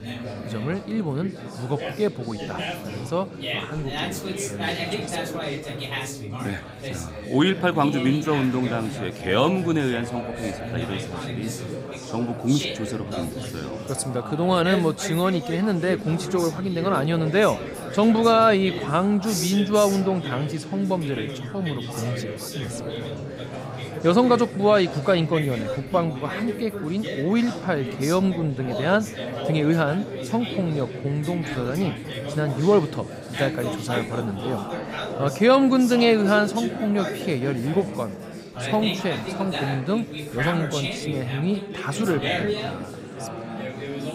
이 점을 일본은 무겁게 보고 있다 라면서 어, 한국 정부의 대응을 요청했습니다. 네, 자5.18 광주 민주화 운동 당시에 계엄군에 의한 성폭행 이 있었다 이런 사실이 정부 공식 조사로 확인됐어요. 그렇습니다. 그 동안은 뭐 증언이 있긴 했는데 공식적으로 확인된 건 아니었는데요. 정부가 이 광주 민주화 운동 당시 성범죄를 처음으로 공식 확인했습니다. 여성가족부와 이 국가인권위원회, 국방부가 함께 꾸린 5.18 계엄군 등에 대한 등의 의한 성폭력 공동조사단이 지난 6월부터 이달까지 조사를 벌였는데요. 아, 계엄군 등에 의한 성폭력 피해 17건. 성추행 성고문 등 여성인권 침해 행위 다수를 발견했다 라 밝혔습니다